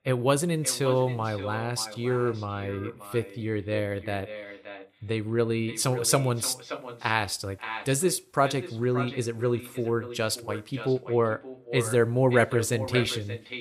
it wasn't until my last year my fifth year there that they really so someone asked like does this project really is it really for just white people or is there more representation